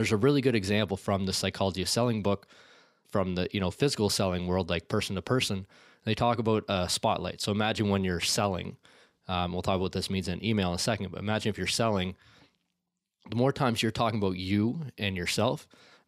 a really good example from the psychology of selling book from the, you know, physical selling world, like person to person, they talk about a spotlight. So imagine when you're selling, um, we'll talk about what this means in email in a second, but imagine if you're selling, the more times you're talking about you and yourself,